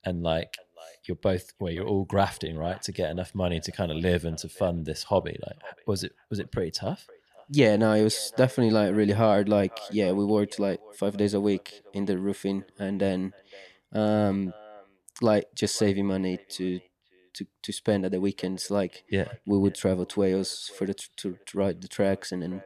and like you're both where well, you're all grafting right to get enough money to kind of live and to fund this hobby like was it was it pretty tough yeah, no, it was definitely like really hard. Like, yeah, we worked like five days a week in the roofing, and then, um, like just saving money to, to to spend at the weekends. Like, yeah, we would travel to Wales for the to, to ride the tracks and then